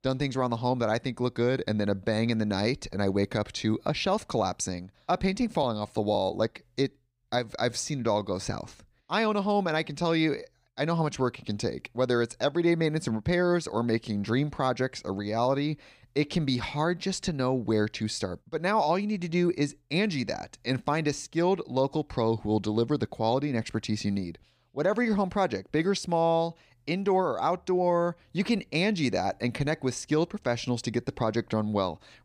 done things around the home that i think look good and then a bang in the night and i wake up to a shelf collapsing a painting falling off the wall like it i've, I've seen it all go south i own a home and i can tell you I know how much work it can take, whether it's everyday maintenance and repairs or making dream projects a reality. It can be hard just to know where to start. But now all you need to do is Angie that and find a skilled local pro who will deliver the quality and expertise you need. Whatever your home project, big or small, indoor or outdoor, you can Angie that and connect with skilled professionals to get the project done well.